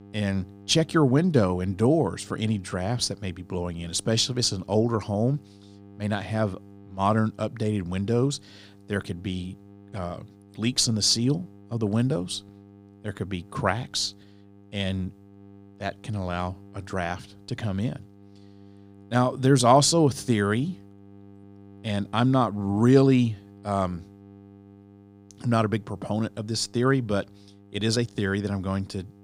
and check your window and doors for any drafts that may be blowing in, especially if it's an older home, may not have modern updated windows. There could be uh, leaks in the seal of the windows. There could be cracks and that can allow a draft to come in. Now there's also a theory and I'm not really, um, I'm not a big proponent of this theory, but it is a theory that I'm going to,